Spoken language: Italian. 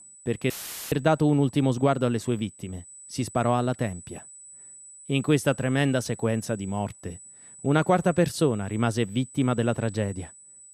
perché aver dato un ultimo sguardo alle sue vittime si sparò alla tempia. In questa tremenda sequenza di morte, una quarta persona rimase vittima della tragedia,